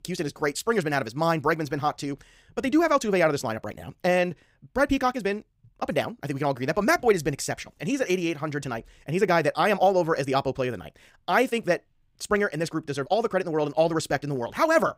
Houston is great. Springer's been out of his mind. Bregman's been hot, too. But they do have Altuve out of this lineup right now. And Brad Peacock has been up and down. I think we can all agree with that. But Matt Boyd has been exceptional. And he's at 8,800 tonight. And he's a guy that I am all over as the Oppo player of the night. I think that Springer and this group deserve all the credit in the world and all the respect in the world. However,